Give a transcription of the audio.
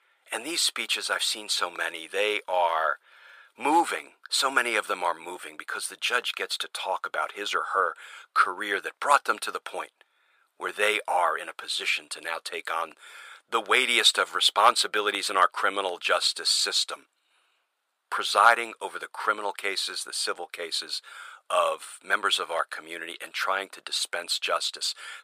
And these speeches, I've seen so many, they are moving. So many of them are moving because the judge gets to talk about his or her career that brought them to the point where they are in a position to now take on. The weightiest of responsibilities in our criminal justice system, presiding over the criminal cases, the civil cases of members of our community, and trying to dispense justice